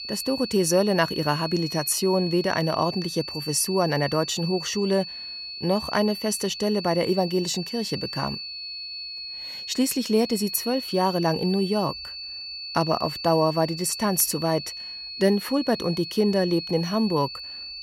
dass Dorothee Sölle nach ihrer Habilitation weder eine ordentliche Professur an einer deutschen Hochschule noch eine feste Stelle bei der evangelischen Kirche bekam. Schließlich lehrte sie zwölf Jahre lang in New York, aber auf Dauer war die Distanz zu weit, denn Fulbert und die Kinder lebten in Hamburg,